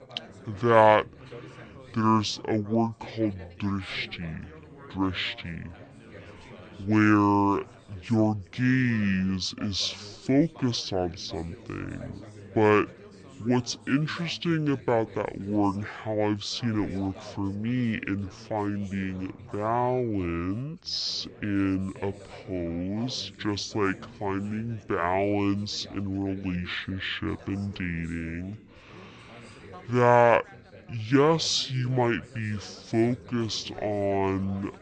that there's a word called drishti, drishti. Where your gaze is focused on something. But what's interesting about that word and how I've seen it work for me in finding balance in a pose, just like finding balance in relationship and dating, that yes, you might be focused on